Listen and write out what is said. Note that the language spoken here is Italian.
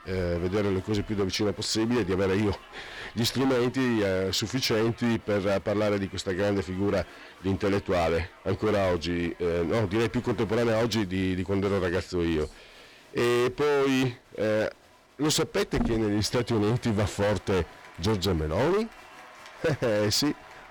eh, vedere le cose più da vicino possibile di avere io gli strumenti eh, sufficienti per parlare di questa grande figura di intellettuale ancora oggi eh, no direi più contemporanea oggi di, di quando ero ragazzo io e poi eh, lo sapete che negli Stati Uniti va forte Giorgia Meloni eh sì